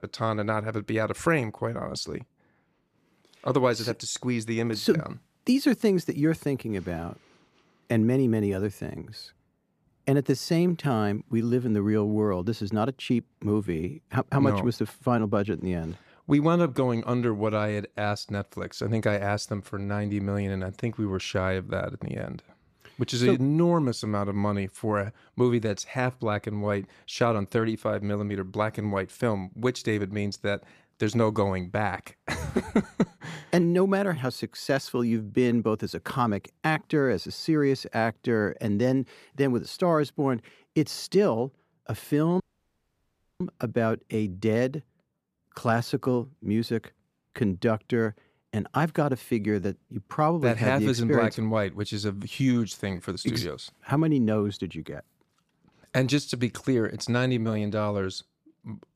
baton and not have it be out of frame, quite honestly. Otherwise, I'd have to squeeze the image so down. These are things that you're thinking about and many, many other things. And at the same time, we live in the real world. This is not a cheap movie. How, how much no. was the final budget in the end? We wound up going under what I had asked Netflix. I think I asked them for $90 million, and I think we were shy of that in the end, which is so, an enormous amount of money for a movie that's half black and white, shot on 35 millimeter black and white film, which, David, means that. There's no going back. and no matter how successful you've been, both as a comic actor, as a serious actor, and then with then a the stars born, it's still a film about a dead classical music conductor. And I've got to figure that you probably That had half the is experience. in black and white, which is a huge thing for the studios. Ex- how many nos did you get? And just to be clear, it's ninety million dollars.